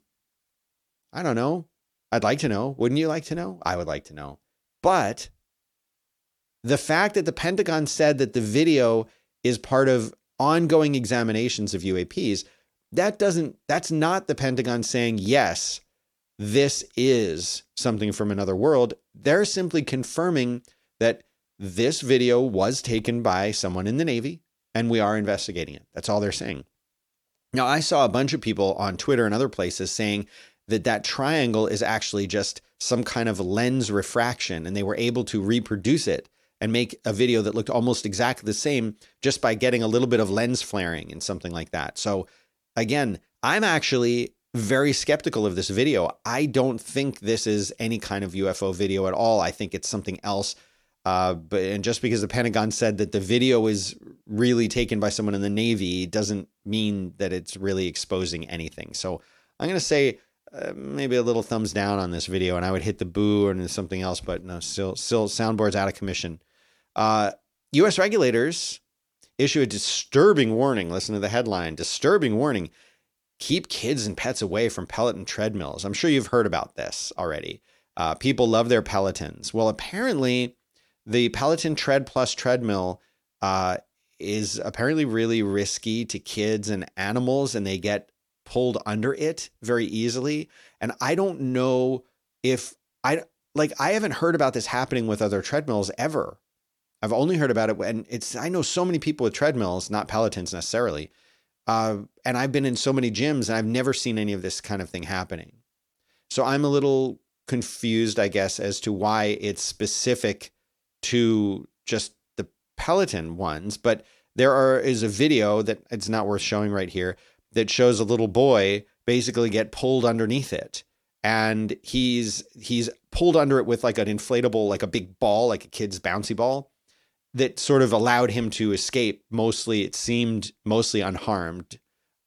I don't know. I'd like to know. Wouldn't you like to know? I would like to know. But the fact that the Pentagon said that the video is part of ongoing examinations of UAPs that doesn't that's not the Pentagon saying yes this is something from another world they're simply confirming that this video was taken by someone in the navy and we are investigating it that's all they're saying Now I saw a bunch of people on Twitter and other places saying that that triangle is actually just some kind of lens refraction and they were able to reproduce it and make a video that looked almost exactly the same, just by getting a little bit of lens flaring and something like that. So, again, I'm actually very skeptical of this video. I don't think this is any kind of UFO video at all. I think it's something else. Uh, but and just because the Pentagon said that the video is really taken by someone in the Navy doesn't mean that it's really exposing anything. So I'm gonna say uh, maybe a little thumbs down on this video, and I would hit the boo and something else. But no, still, still soundboard's out of commission. Uh, U.S. regulators issue a disturbing warning. Listen to the headline. Disturbing warning. Keep kids and pets away from Peloton treadmills. I'm sure you've heard about this already. Uh, people love their Pelotons. Well, apparently, the Peloton Tread Plus treadmill uh, is apparently really risky to kids and animals, and they get pulled under it very easily. And I don't know if I, – like, I haven't heard about this happening with other treadmills ever. I've only heard about it when it's I know so many people with treadmills, not pelotons necessarily. Uh, and I've been in so many gyms and I've never seen any of this kind of thing happening. So I'm a little confused, I guess, as to why it's specific to just the Peloton ones, but there are is a video that it's not worth showing right here that shows a little boy basically get pulled underneath it. And he's he's pulled under it with like an inflatable, like a big ball, like a kid's bouncy ball. That sort of allowed him to escape mostly, it seemed mostly unharmed.